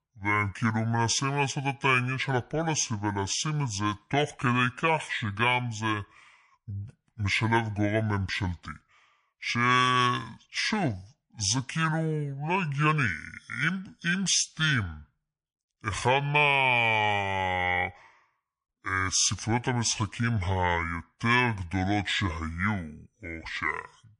והם כאילו מנסים לעשות את העניין של הפוליסי ולשים את זה תוך כדי כך שגם זה משלב גורם ממשלתי ששוב זה כאילו לא הגיוני אם עם... סטים אחד מה... ספריות המשחקים היותר גדולות שהיו, או